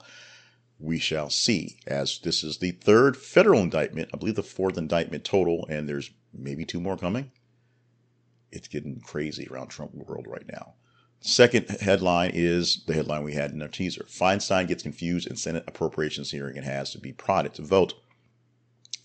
We shall see as this is the third federal indictment. I believe the fourth indictment total. And there's maybe two more coming. It's getting crazy around Trump world right now. Second headline is the headline we had in our teaser: Feinstein gets confused in Senate Appropriations hearing and has to be prodded to vote.